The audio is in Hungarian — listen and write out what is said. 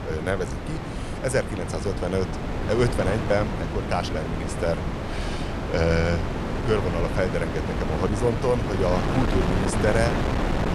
nevezik ki. 1955 51-ben, ekkor Kásler miniszter ö, körvonala felderenget nekem a horizonton, hogy a kultúrminisztere